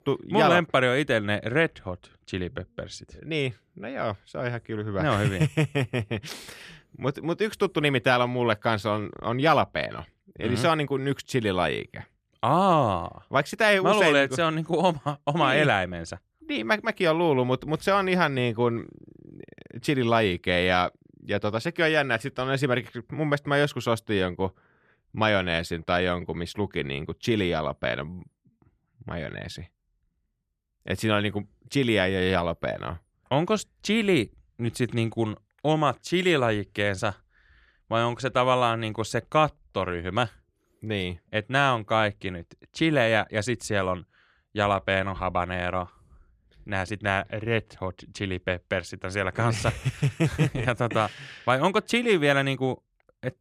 Mun jala... lemppari on ne Red Hot Chili Peppersit. Niin, no joo, se on ihan kyllä hyvä. Ne no, hyvin. Mutta mut yksi tuttu nimi täällä on mulle kanssa on, on Jalapeno. Mm-hmm. Eli se on niinku yksi chili-lajike. Aa, Vaikka sitä ei mä usein... luulen, että se on niin kuin oma, oma niin, eläimensä. Niin, mä, mäkin olen luullut, mutta, mutta se on ihan niin kuin chili lajike. Ja, ja tota, sekin on jännä, että sitten on esimerkiksi, mun mielestä mä joskus ostin jonkun majoneesin tai jonkun, missä luki niin kuin chili jalapeno majoneesi. Että siinä oli niin kuin ja jalapeena. Onko chili nyt sitten kuin niinku oma chili lajikkeensa vai onko se tavallaan niin kuin se kattoryhmä? Niin. Että nämä on kaikki nyt chilejä ja sit siellä on jalapeno habanero. Nämä sit nämä red hot chili peppers sit on siellä kanssa. ja tota, vai onko chili vielä niinku, kuin,